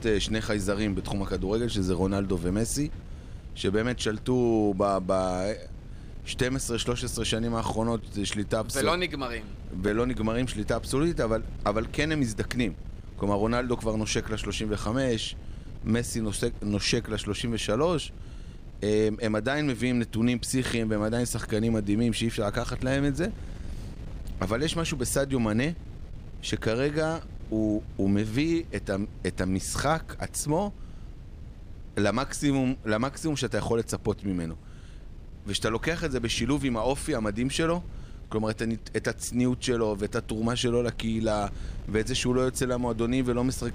שני חייזרים בתחום הכדורגל, שזה רונלדו ומסי, שבאמת שלטו ב-12-13 ב... שנים האחרונות שליטה... ולא אפשר... נגמרים. ולא נגמרים שליטה אבסולוטית, אבל... אבל כן הם מזדקנים. כלומר, רונלדו כבר נושק ל-35, מסי נושק, נושק ל-33, הם... הם עדיין מביאים נתונים פסיכיים והם עדיין שחקנים מדהימים שאי אפשר לקחת להם את זה, אבל יש משהו בסדיו מנה, שכרגע הוא, הוא מביא את, ה, את המשחק עצמו למקסימום, למקסימום שאתה יכול לצפות ממנו. ושאתה לוקח את זה בשילוב עם האופי המדהים שלו, כלומר את, את הצניעות שלו ואת התרומה שלו לקהילה, ואת זה שהוא לא יוצא למועדונים ולא